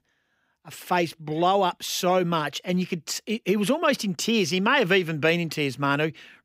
A face blow up so much, and you could—he was almost in tears. He may have even been in tears, Manu,